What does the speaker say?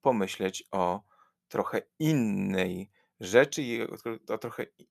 pomyśleć o trochę innej rzeczy, o trochę